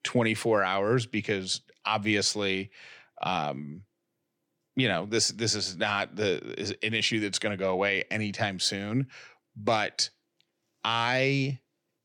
24 hours because obviously um you know this this is not the is an issue that's going to go away anytime soon but I,